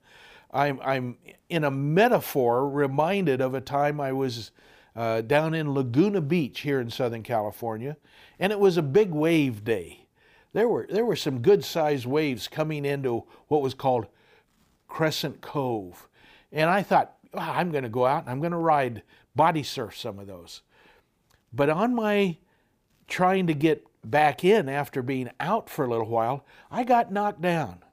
I'm I'm in a metaphor reminded of a time I was uh, down in Laguna Beach here in Southern California, and it was a big wave day. There were there were some good sized waves coming into what was called Crescent Cove, and I thought oh, I'm going to go out and I'm going to ride body surf some of those, but on my trying to get. Back in after being out for a little while, I got knocked down.